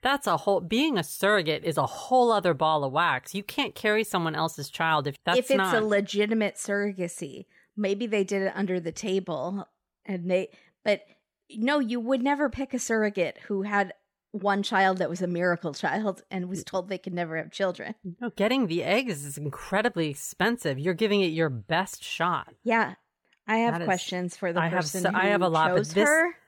That's a whole being a surrogate is a whole other ball of wax. You can't carry someone else's child if that's not If it's not, a legitimate surrogacy, maybe they did it under the table and they but no, you would never pick a surrogate who had one child that was a miracle child and was told they could never have children. No, getting the eggs is incredibly expensive. You're giving it your best shot. Yeah. I that have is, questions for the I person. Have so, who I have a lot this, her